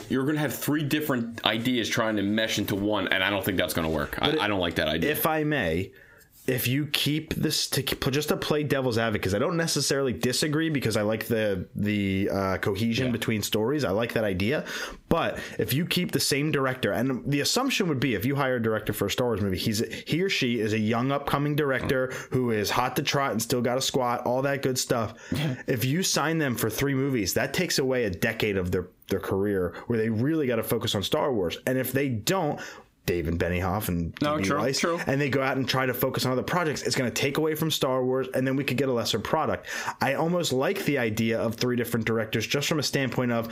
you're gonna have three different ideas trying to mesh into one, and I don't think that's gonna work. I, if, I don't like that idea. If I may, if you keep this to just to play devil's advocate, because I don't necessarily disagree, because I like the the uh, cohesion yeah. between stories. I like that idea. But if you keep the same director, and the assumption would be if you hire a director for a Star Wars movie, he's he or she is a young, upcoming director who is hot to trot and still got a squat, all that good stuff. If you sign them for three movies, that takes away a decade of their, their career where they really got to focus on Star Wars. And if they don't, Dave and Benihoff and no, true, Weiss, true. and they go out and try to focus on other projects, it's going to take away from Star Wars, and then we could get a lesser product. I almost like the idea of three different directors just from a standpoint of